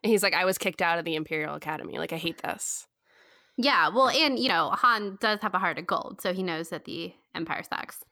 And he's like I was kicked out of the Imperial Academy. Like I hate this. Yeah, well, and you know, Han does have a heart of gold, so he knows that the Empire sucks.